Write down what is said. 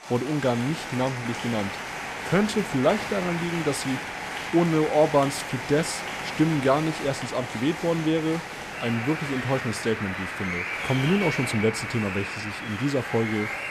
wurde Ungarn nicht namentlich genannt, könnte vielleicht daran liegen, dass sie ohne Orbans Fidesz Stimmen gar nicht erst ins Amt gewählt worden wäre? ein wirklich enttäuschendes Statement, wie ich finde. Kommen wir nun auch schon zum letzten Thema, welches ich in dieser Folge